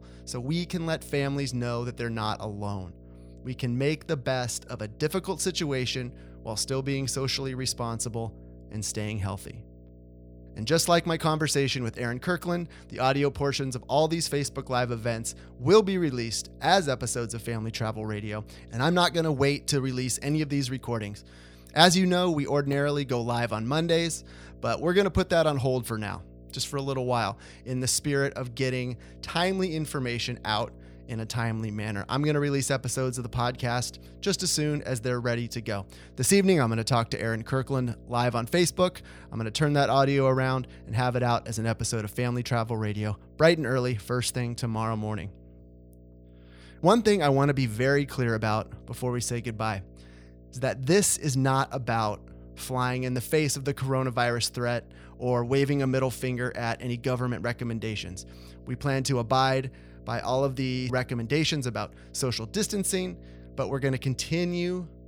so we can let families know that they're not alone we can make the best of a difficult situation while still being socially responsible and staying healthy and just like my conversation with aaron kirkland the audio portions of all these facebook live events will be released as episodes of family travel radio and i'm not going to wait to release any of these recordings as you know, we ordinarily go live on Mondays, but we're going to put that on hold for now, just for a little while, in the spirit of getting timely information out in a timely manner. I'm going to release episodes of the podcast just as soon as they're ready to go. This evening, I'm going to talk to Aaron Kirkland live on Facebook. I'm going to turn that audio around and have it out as an episode of Family Travel Radio, bright and early, first thing tomorrow morning. One thing I want to be very clear about before we say goodbye. That this is not about flying in the face of the coronavirus threat or waving a middle finger at any government recommendations. We plan to abide by all of the recommendations about social distancing, but we're going to continue